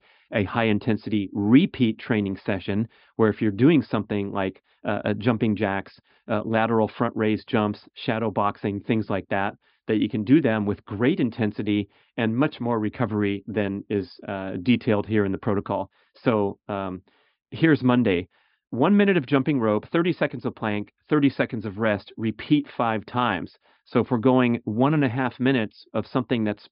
a high intensity repeat training session, where if you're doing something like uh, jumping jacks, uh, lateral front raise jumps, shadow boxing, things like that, that you can do them with great intensity and much more recovery than is uh, detailed here in the protocol. So. um Here's Monday. One minute of jumping rope, 30 seconds of plank, 30 seconds of rest, repeat five times. So, if we're going one and a half minutes of something that's